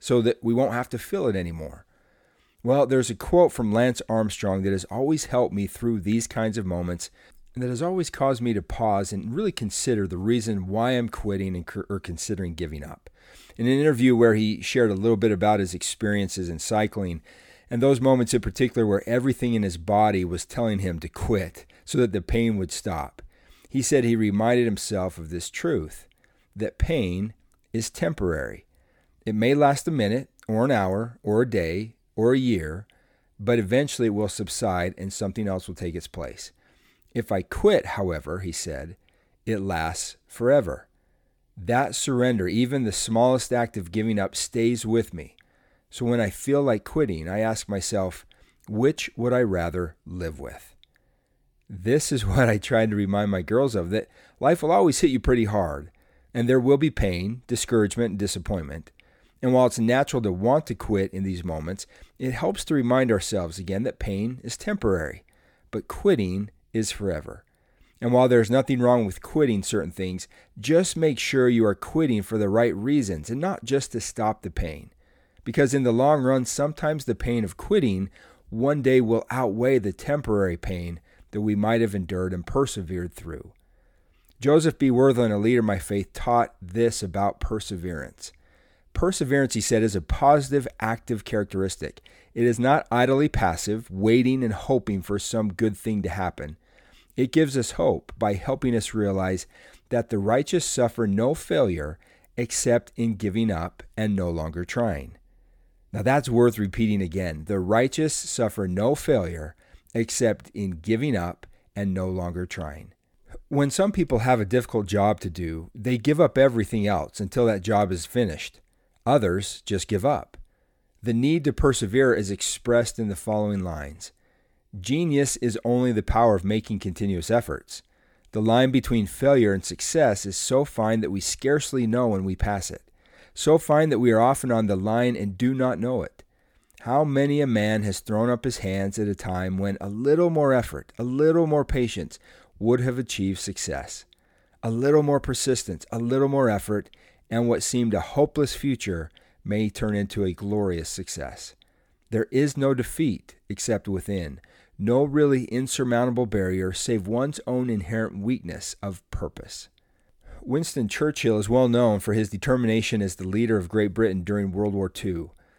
so that we won't have to feel it anymore. Well, there's a quote from Lance Armstrong that has always helped me through these kinds of moments and that has always caused me to pause and really consider the reason why I'm quitting or considering giving up. In an interview where he shared a little bit about his experiences in cycling and those moments in particular where everything in his body was telling him to quit so that the pain would stop, he said he reminded himself of this truth that pain is temporary. It may last a minute or an hour or a day. Or a year, but eventually it will subside and something else will take its place. If I quit, however, he said, it lasts forever. That surrender, even the smallest act of giving up, stays with me. So when I feel like quitting, I ask myself, which would I rather live with? This is what I tried to remind my girls of that life will always hit you pretty hard, and there will be pain, discouragement, and disappointment. And while it's natural to want to quit in these moments, it helps to remind ourselves again that pain is temporary, but quitting is forever. And while there's nothing wrong with quitting certain things, just make sure you are quitting for the right reasons and not just to stop the pain. Because in the long run, sometimes the pain of quitting one day will outweigh the temporary pain that we might have endured and persevered through. Joseph B. Worthlin, a leader of my faith, taught this about perseverance. Perseverance, he said, is a positive, active characteristic. It is not idly passive, waiting and hoping for some good thing to happen. It gives us hope by helping us realize that the righteous suffer no failure except in giving up and no longer trying. Now that's worth repeating again. The righteous suffer no failure except in giving up and no longer trying. When some people have a difficult job to do, they give up everything else until that job is finished. Others just give up. The need to persevere is expressed in the following lines Genius is only the power of making continuous efforts. The line between failure and success is so fine that we scarcely know when we pass it, so fine that we are often on the line and do not know it. How many a man has thrown up his hands at a time when a little more effort, a little more patience, would have achieved success. A little more persistence, a little more effort. And what seemed a hopeless future may turn into a glorious success. There is no defeat except within, no really insurmountable barrier save one's own inherent weakness of purpose. Winston Churchill is well known for his determination as the leader of Great Britain during World War II.